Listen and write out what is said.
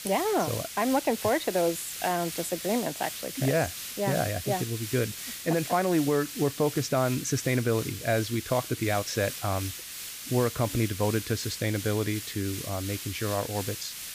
Yeah. So uh, I'm looking forward to those, um, disagreements actually. Chris. Yeah. Yeah. Yeah, yeah, I think yeah. it will be good. And then finally, we're we're focused on sustainability, as we talked at the outset. Um, we're a company devoted to sustainability, to uh, making sure our orbits